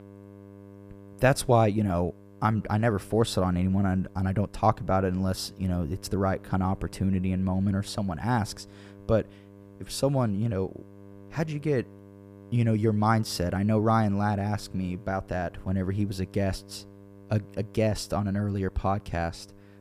that's why you know i'm I never force it on anyone and, and I don't talk about it unless you know it's the right kind of opportunity and moment or someone asks, but if someone you know how'd you get you know your mindset? I know Ryan Ladd asked me about that whenever he was a guest a, a guest on an earlier podcast